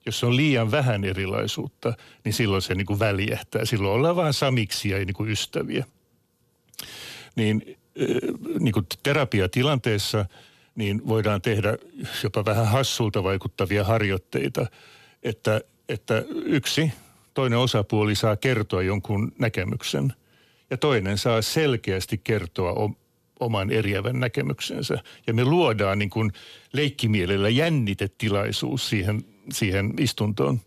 Jos on liian vähän erilaisuutta, niin silloin se niinku väljähtää. Silloin ollaan vain samiksi ja ei niinku ystäviä. Niin kuin niin terapiatilanteessa, niin voidaan tehdä jopa vähän hassulta vaikuttavia harjoitteita, että, että yksi toinen osapuoli saa kertoa jonkun näkemyksen ja toinen saa selkeästi kertoa oman eriävän näkemyksensä. Ja me luodaan niin kuin leikkimielellä jännitetilaisuus siihen, siihen istuntoon.